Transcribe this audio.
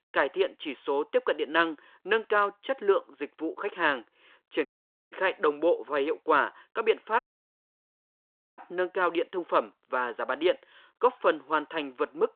cải thiện chỉ số tiếp cận điện năng, nâng cao chất lượng dịch vụ khách hàng, triển khai đồng bộ và hiệu quả các biện pháp nâng cao điện thông phẩm và giá bán điện, góp phần hoàn thành vượt mức